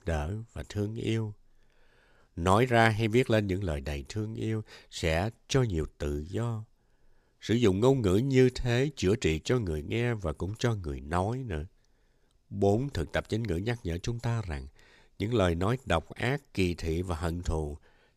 đỡ và thương yêu nói ra hay viết lên những lời đầy thương yêu sẽ cho nhiều tự do sử dụng ngôn ngữ như thế chữa trị cho người nghe và cũng cho người nói nữa bốn thực tập chánh ngữ nhắc nhở chúng ta rằng những lời nói độc ác kỳ thị và hận thù